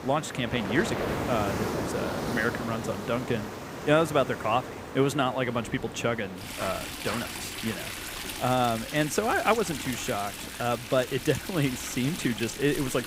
launched a campaign years ago uh, that was uh, America Runs on Dunkin', you know, it was about their coffee. It was not like a bunch of people chugging uh, donuts, you know. Um, and so I, I wasn't too shocked, uh, but it definitely seemed to just—it it was